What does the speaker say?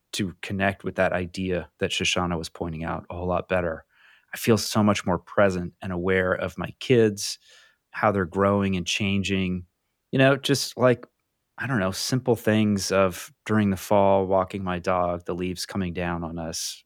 to connect with that idea that shoshana was pointing out a whole lot better i feel so much more present and aware of my kids how they're growing and changing you know just like i don't know simple things of during the fall walking my dog the leaves coming down on us